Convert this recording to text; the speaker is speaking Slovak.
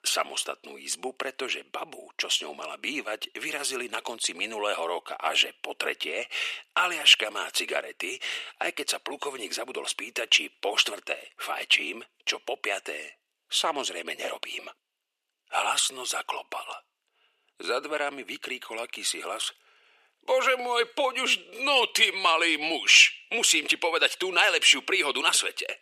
samostatnú izbu, pretože babu, čo s ňou mala bývať, vyrazili na konci minulého roka a že po tretie Aliaška má cigarety, aj keď sa plukovník zabudol spýtať, či po štvrté fajčím, čo po piaté samozrejme nerobím. Hlasno zaklopal. Za dverami vykríkol akýsi hlas. Bože môj, poď už dno, ty malý muž. Musím ti povedať tú najlepšiu príhodu na svete.